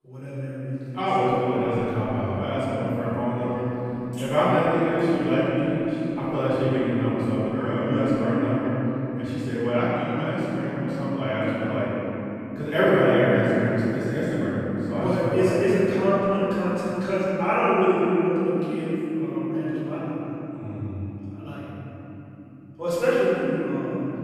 whatever that reason is. i always feel like that's a cop out if i ask a woman for a phone number. if i'm that nigga and she like me, i feel like she'll give me the number. so if a girl, if you ask for a number, and she say, well, i can give you my instagram or something like i just feel like, because everybody got her instagram. it's instagram. so i but just feel it's, like it's a con- point of contact because i don't really be wanting to give uh, randers my number. Mm. Like, or well, especially when you um,